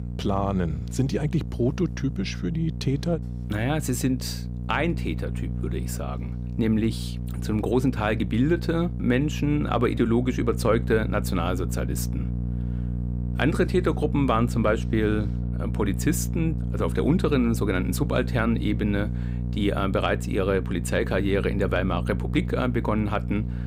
planen. Sind die eigentlich prototypisch für die Täter? Naja, sie sind ein Tätertyp, würde ich sagen. Nämlich zum großen Teil gebildete Menschen, aber ideologisch überzeugte Nationalsozialisten. Andere Tätergruppen waren zum Beispiel Polizisten, also auf der unteren, sogenannten subalternen Ebene, die äh, bereits ihre Polizeikarriere in der Weimarer Republik äh, begonnen hatten,